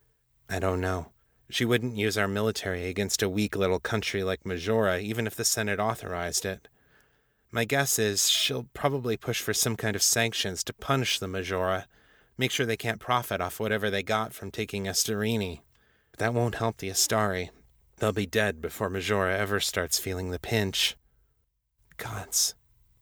I don't know. She wouldn't use our military against a weak little country like Majora, even if the Senate authorized it. My guess is she'll probably push for some kind of sanctions to punish the Majora. Make sure they can't profit off whatever they got from taking Estorini. But that won't help the Astari. They'll be dead before Majora ever starts feeling the pinch. Gods,